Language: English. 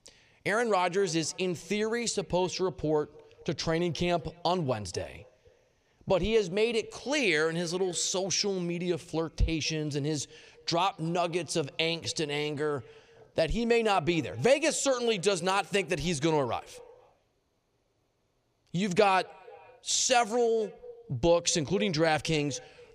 Aaron Rodgers is in theory supposed to report to training camp on Wednesday, but he has made it clear in his little social media flirtations and his drop nuggets of angst and anger that he may not be there. Vegas certainly does not think that he's going to arrive. You've got several books, including DraftKings.